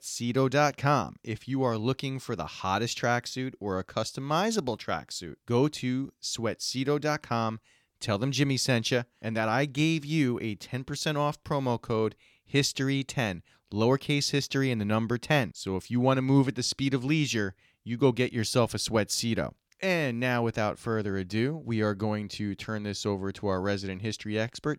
if you are looking for the hottest tracksuit or a customizable tracksuit go to sweatseat.com tell them jimmy sent you and that i gave you a 10% off promo code history 10 lowercase history and the number 10 so if you want to move at the speed of leisure you go get yourself a sweatseat and now without further ado we are going to turn this over to our resident history